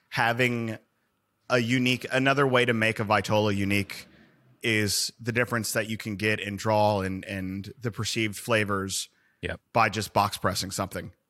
having a unique, another way to make a Vitola unique is the difference that you can get in draw and, and the perceived flavors yep. by just box pressing something